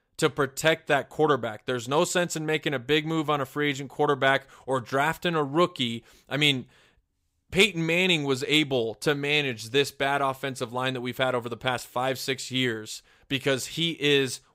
to protect that quarterback. There's no sense in making a big move on a free agent quarterback or drafting a rookie. I mean, Peyton Manning was able to manage this bad offensive line that we've had over the past 5-6 years because he is